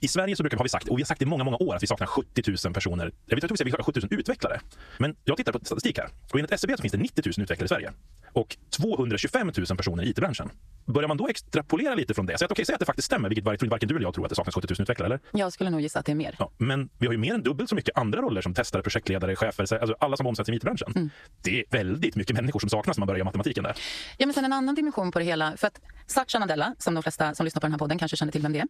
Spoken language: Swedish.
i Sverige så brukar vi, har vi sagt, och vi har sagt det i många, många år att vi saknar 70 000 personer. Jag tror vi säger att 000 utvecklare. Men jag tittar på statistik här och enligt SCB så finns det 90 000 utvecklare i Sverige och 225 000 personer i IT-branschen. Börjar man då extrapolera lite från det? Säg att, okay, att det faktiskt stämmer, vilket varken du eller jag tror, att det saknas 70 000 utvecklare, eller? Jag skulle nog gissa att det är mer. Ja, men... Vi har ju mer än dubbelt så mycket andra roller som testare, projektledare, chefer, alltså alla som omsätts i IT-branschen. Mm. Det är väldigt mycket människor som saknas när man börjar göra matematiken där. Ja, men sen en annan dimension på det hela. För att Satya Nadella, som de flesta som lyssnar på den här podden kanske känner till vem det är,